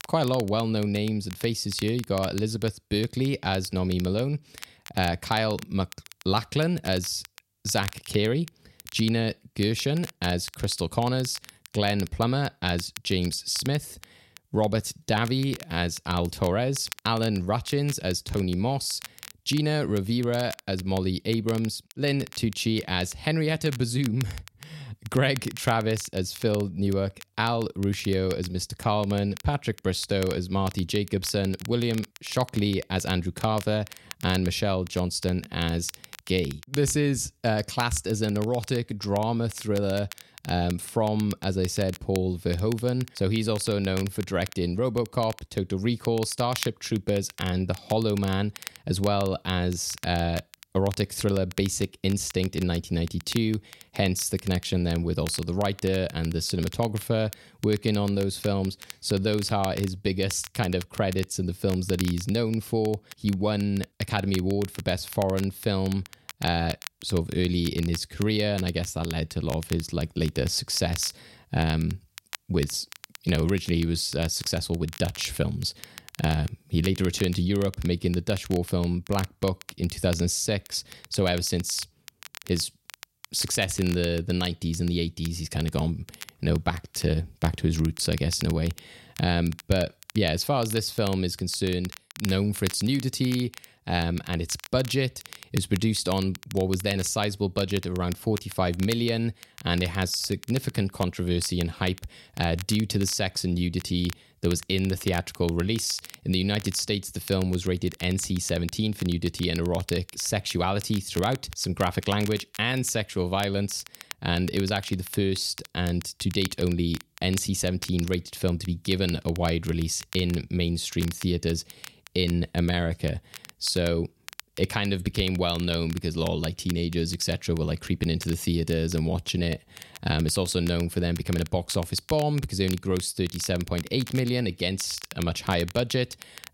quite a lot of well-known names and faces here. you got Elizabeth Berkley as Nomi Malone, uh, Kyle McLachlan as Zach Carey, Gina Gershon as Crystal Connors, Glenn Plummer as James Smith, Robert Davi as Al Torres, Alan Rutchins as Tony Moss, Gina Rivera as Molly Abrams, Lynn Tucci as Henrietta Bazoom, Greg Travis as Phil Newark, Al Ruscio as Mr. Carlman, Patrick Bristow as Marty Jacobson, William Shockley as Andrew Carver, and Michelle Johnston as gay this is uh, classed as an erotic drama thriller um, from as i said paul verhoeven so he's also known for directing robocop total recall starship troopers and the hollow man as well as uh, Erotic thriller Basic Instinct in 1992, hence the connection then with also the writer and the cinematographer working on those films. So, those are his biggest kind of credits in the films that he's known for. He won Academy Award for Best Foreign Film uh, sort of early in his career, and I guess that led to a lot of his like later success. Um, with you know, originally he was uh, successful with Dutch films. Uh, he later returned to Europe, making the Dutch war film *Black Book* in two thousand six. So ever since his success in the nineties the and the eighties, he's kind of gone, you know, back to back to his roots, I guess, in a way. Um, but yeah, as far as this film is concerned, known for its nudity. Um, and its budget it was produced on what was then a sizable budget of around 45 million and it has significant controversy and hype uh, due to the sex and nudity that was in the theatrical release in the United States the film was rated NC17 for nudity and erotic sexuality throughout some graphic language and sexual violence and it was actually the first and to date only NC17 rated film to be given a wide release in mainstream theaters in America. So it kind of became well known because a lot of like teenagers, etc., were like creeping into the theaters and watching it. Um, it's also known for them becoming a box office bomb because it only grossed thirty-seven point eight million against a much higher budget.